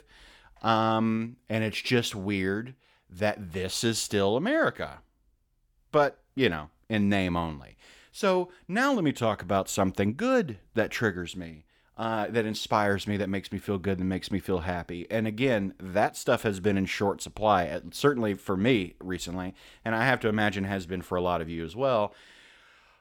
Um, and it's just weird that this is still America, but you know, in name only. So, now let me talk about something good that triggers me. Uh, that inspires me that makes me feel good and makes me feel happy and again that stuff has been in short supply certainly for me recently and i have to imagine has been for a lot of you as well